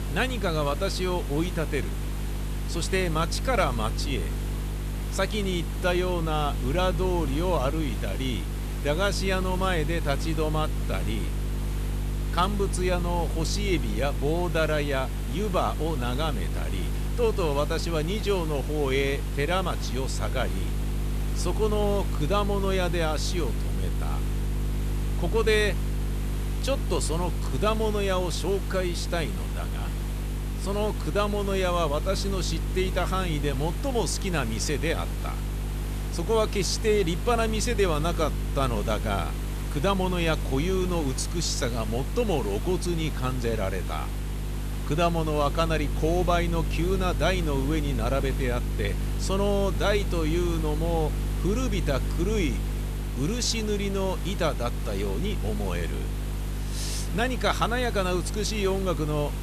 た何かが私を追い立てるそして町から町へ先に行ったような裏通りを歩いたり駄菓子屋の前で立ち止まったり乾物屋の干しエビや棒だらや湯葉を眺めたりとうとう私は二条の方へ寺町を下がりそこの果物屋で足を止めたここでちょっとその果物屋を紹介したいのだが。その果物屋は私の知っていた範囲で最も好きな店であった。そこは決して立派な店ではなかったのだが果物屋固有の美しさが最も露骨に感じられた。果物はかなり勾配の急な台の上に並べてあってその台というのも古びた狂い漆塗りの板だったように思える。何か華やかな美しい音楽の